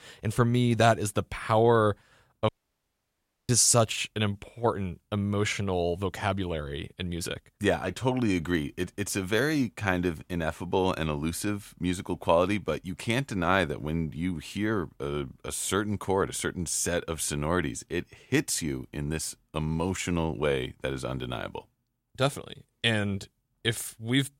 And for me, that is the power. Of It is such an important emotional vocabulary in music. Yeah, I totally agree. It, it's a very kind of ineffable and elusive musical quality, but you can't deny that when you hear a, a certain chord, a certain set of sonorities, it hits you in this emotional way that is undeniable. Definitely. And if we've